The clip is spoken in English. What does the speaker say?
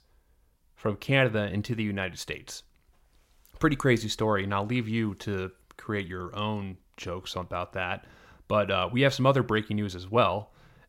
from Canada into the United States. Pretty crazy story. And I'll leave you to create your own jokes about that. But uh, we have some other breaking news as well.